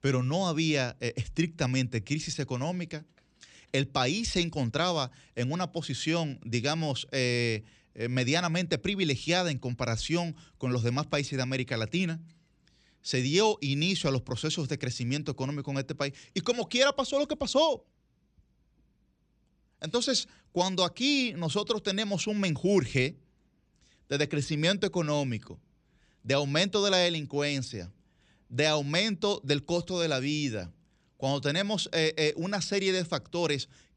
pero no había eh, estrictamente crisis económica. El país se encontraba en una posición, digamos, eh, medianamente privilegiada en comparación con los demás países de América Latina. Se dio inicio a los procesos de crecimiento económico en este país y, como quiera, pasó lo que pasó. Entonces, cuando aquí nosotros tenemos un menjurje de decrecimiento económico, de aumento de la delincuencia, de aumento del costo de la vida, cuando tenemos eh, eh, una serie de factores